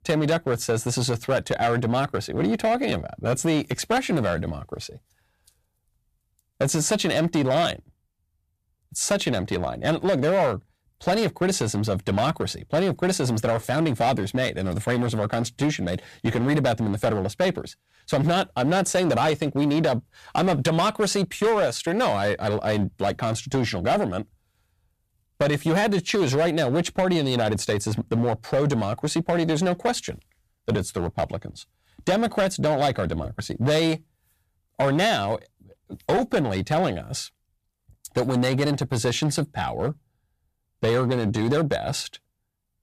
tammy duckworth says this is a threat to our democracy what are you talking about that's the expression of our democracy it's such an empty line it's such an empty line and look there are plenty of criticisms of democracy plenty of criticisms that our founding fathers made and are the framers of our constitution made you can read about them in the federalist papers so i'm not, I'm not saying that i think we need a i'm a democracy purist or no i, I, I like constitutional government but if you had to choose right now which party in the United States is the more pro democracy party, there's no question that it's the Republicans. Democrats don't like our democracy. They are now openly telling us that when they get into positions of power, they are going to do their best